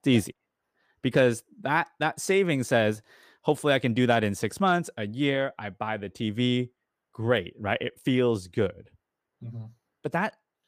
easy because that, that saving says, hopefully I can do that in six months, a year. I buy the TV. Great. Right. It feels good. Mm-hmm. But that,